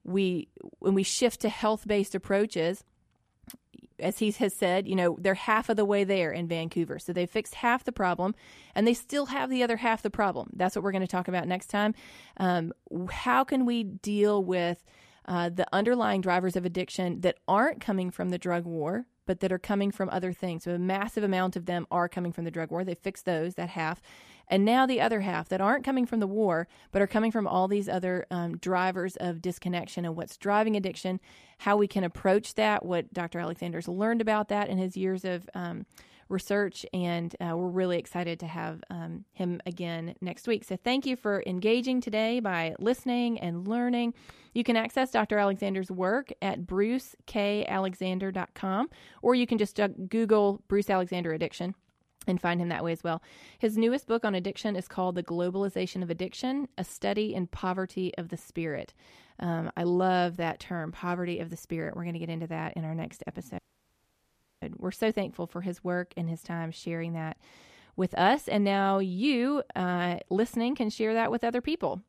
we when we shift to health-based approaches as he has said you know they're half of the way there in vancouver so they fixed half the problem and they still have the other half the problem that's what we're going to talk about next time um, how can we deal with uh, the underlying drivers of addiction that aren't coming from the drug war but that are coming from other things. So, a massive amount of them are coming from the drug war. They fixed those, that half. And now, the other half that aren't coming from the war, but are coming from all these other um, drivers of disconnection and what's driving addiction, how we can approach that, what Dr. Alexander's learned about that in his years of um, research. And uh, we're really excited to have um, him again next week. So, thank you for engaging today by listening and learning. You can access Dr. Alexander's work at brucekalexander.com. Or you can just Google Bruce Alexander Addiction and find him that way as well. His newest book on addiction is called The Globalization of Addiction A Study in Poverty of the Spirit. Um, I love that term, poverty of the spirit. We're going to get into that in our next episode. We're so thankful for his work and his time sharing that. With us, and now you uh, listening can share that with other people.